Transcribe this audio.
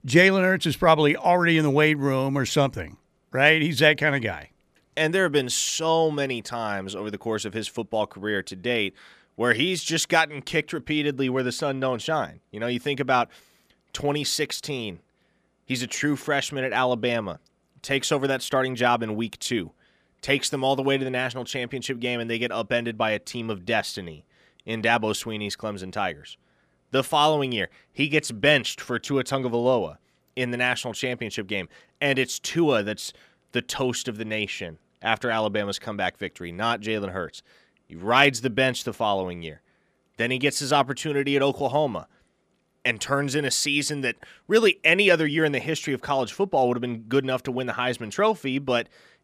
Jalen Hurts is probably already in the weight room or something, right? He's that kind of guy. And there have been so many times over the course of his football career to date where he's just gotten kicked repeatedly where the sun don't shine. You know, you think about 2016. He's a true freshman at Alabama. Takes over that starting job in week two. Takes them all the way to the national championship game, and they get upended by a team of destiny in Dabo Sweeney's Clemson Tigers. The following year, he gets benched for Tua Tungavaloa in the national championship game. And it's Tua that's the toast of the nation after Alabama's comeback victory, not Jalen Hurts. He rides the bench the following year. Then he gets his opportunity at Oklahoma. And turns in a season that really any other year in the history of college football would have been good enough to win the Heisman Trophy, but